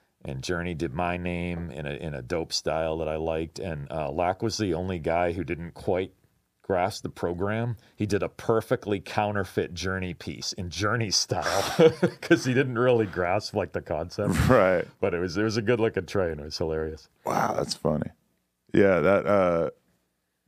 And Journey did my name in a in a dope style that I liked. And uh, Lack was the only guy who didn't quite grasp the program. He did a perfectly counterfeit Journey piece in Journey style because he didn't really grasp like the concept. Right. But it was it was a good looking train. It was hilarious. Wow, that's funny. Yeah, that. Uh,